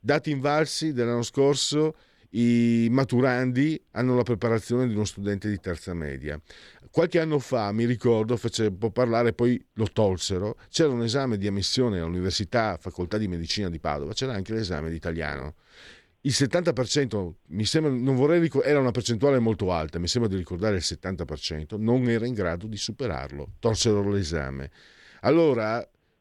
Dati invalsi dell'anno scorso i maturandi hanno la preparazione di uno studente di terza media. Qualche anno fa, mi ricordo, fece un po' parlare poi lo tolsero. C'era un esame di ammissione all'università, facoltà di medicina di Padova. C'era anche l'esame di italiano. Il 70%, mi sembra, non ricor- era una percentuale molto alta, mi sembra di ricordare il 70%, non era in grado di superarlo. Tolsero l'esame. Allora,